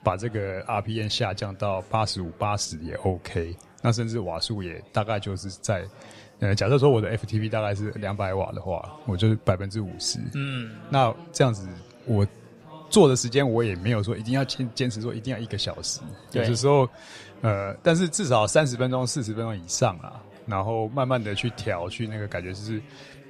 把这个 RPM 下降到八十五、八十也 OK。那甚至瓦数也大概就是在，呃，假设说我的 FTP 大概是两百瓦的话，我就是百分之五十。嗯，那这样子我做的时间我也没有说一定要坚坚持说一定要一个小时，有的时候，呃，但是至少三十分钟、四十分钟以上啦，然后慢慢的去调，去那个感觉就是。